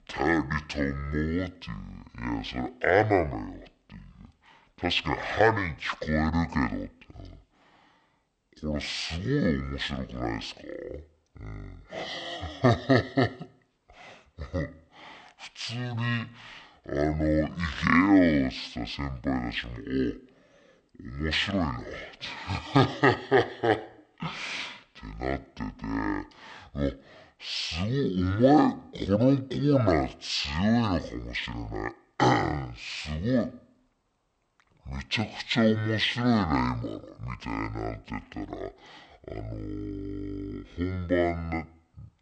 人ともっていう、いや、それアなのよっていう、確かにはに聞こえるけどって、これすごい面白くないですかうん。普通に、あの、行けよって言った先輩たちも、お面白いな。ってなってて、うわ、すごい、お前、このコーナー強いのかもしれない。すごい、めちゃくちゃ面白いな、今の。みたいになってたらあ、あの、本番